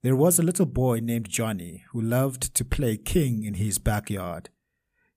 There was a little boy named Johnny who loved to play king in his backyard.